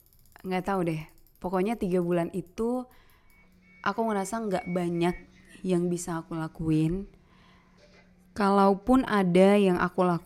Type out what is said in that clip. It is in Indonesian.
nggak tahu deh pokoknya tiga bulan itu aku ngerasa nggak banyak yang bisa aku lakuin kalaupun ada yang aku